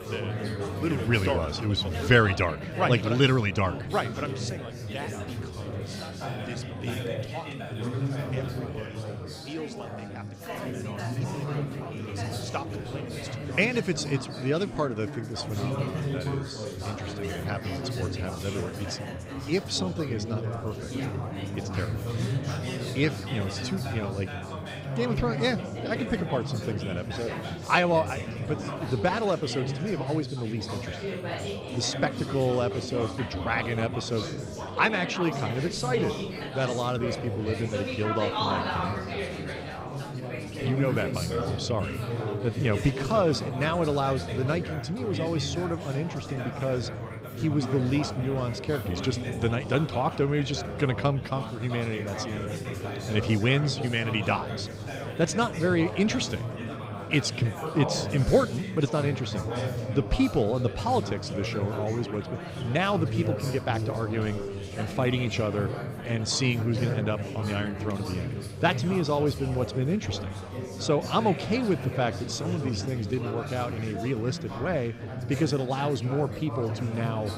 the you know the literal it really dark, was and, it like, was literal, very dark right like literally I, dark right but i'm just saying like that becomes this big talking point that everybody feels like they have to comment on even if their comment is stop complaining that it's too dark and if it's it's the other part of the, i think this phenomenon that is interesting and it happens in sports it happens everywhere it's if something is not perfect it's terrible yeah if you know it's too you know like game of thrones yeah i can pick apart some things in that episode i will i but the battle episodes to me have always been the least interesting the spectacle episodes the dragon episodes i'm actually kind of excited that a lot of these people lived in that they killed off the night king you know that by now i'm sorry that you know because it, now it allows the night king to me it was always sort of uninteresting because he was the least nuanced character he's just the knight doesn't talk to him he's just going to come conquer humanity and that's the end of it and if he wins humanity dies that's not very interesting it's, com- it's important but it's not interesting the people and the politics of the show are always what's been now the people can get back to arguing and fighting each other and seeing who's going to end up on the iron throne at the end that to me has always been what's been interesting so I'm okay with the fact that some of these things didn't work out in a realistic way because it allows more people to now